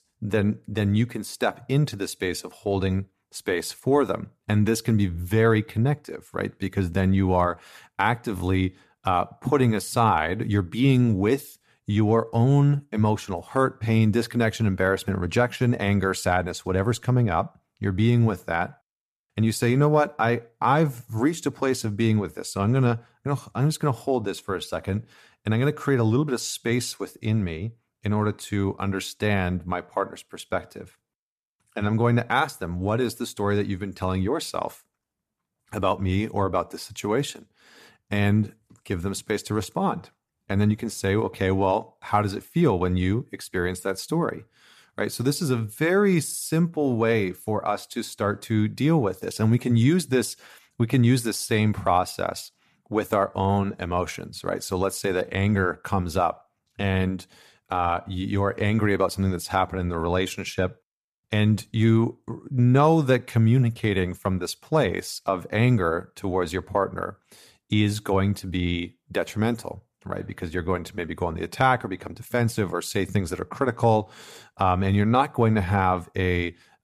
then, then you can step into the space of holding space for them. And this can be very connective, right? Because then you are actively uh, putting aside your being with your own emotional hurt, pain, disconnection, embarrassment, rejection, anger, sadness, whatever's coming up, you're being with that. And you say, you know what, I, I've reached a place of being with this. So I'm going to, you know, I'm just going to hold this for a second. And I'm going to create a little bit of space within me in order to understand my partner's perspective. And I'm going to ask them, what is the story that you've been telling yourself about me or about this situation? And give them space to respond. And then you can say, okay, well, how does it feel when you experience that story, right? So this is a very simple way for us to start to deal with this. And we can use this, we can use this same process with our own emotions, right? So let's say that anger comes up and uh, you're angry about something that's happened in the relationship and you know that communicating from this place of anger towards your partner is going to be detrimental right because you're going to maybe go on the attack or become defensive or say things that are critical um, and you're not going to have a,